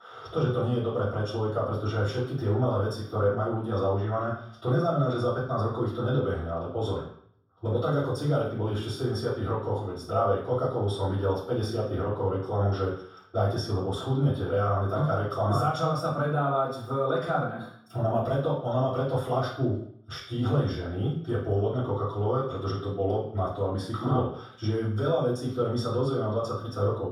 To, že to nie je dobré pre človeka, pretože aj všetky tie umelé veci, ktoré majú ľudia zaužívané, to neznamená, že za 15 rokov ich to nedobehne, ale pozor. Lebo tak ako cigarety boli ešte v 70. rokoch, veď zdravé, Coca-Colu som videl z 50. rokov reklamu, že dajte si, lebo schudnete, reálne taká no, reklama. Začala sa predávať v lekárňach. Ona má preto, ona má preto flášku štíhlej ženy, tie pôvodné coca colové pretože to bolo na to, aby si chudol. Aha. Čiže je veľa vecí, ktoré my sa dozvieme od 20-30 rokov.